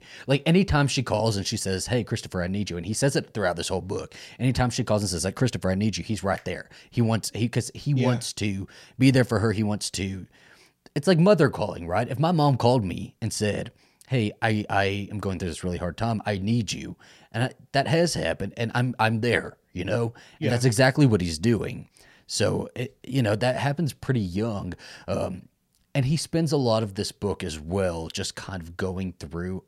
like anytime she calls and she says, Hey Christopher, I need you, and he says it throughout this whole book. Anytime she calls and says, like, Christopher, I need you, he's right there. He wants he because he yeah. wants to be there for her. He wants to it's like mother calling right if my mom called me and said hey i i am going through this really hard time i need you and I, that has happened and i'm i'm there you know and yeah. that's exactly what he's doing so it, you know that happens pretty young um, and he spends a lot of this book as well just kind of going through